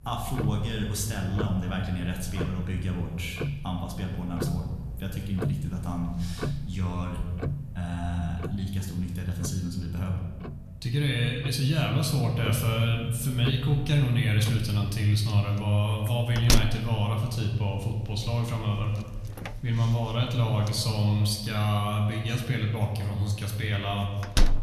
ah, frågor att ställa om det verkligen är rätt spelare att bygga vårt anfallsspel på de år. åren. Jag tycker inte riktigt att han gör eh, lika stor nytta i defensiven som vi behöver. tycker det, det är så jävla svårt det här, för, för mig kokar det nog ner i slutändan till snarare vad, vad vill United vara för typ av fotbollslag framöver? Vill man vara ett lag som ska bygga spelet bakifrån, som ska spela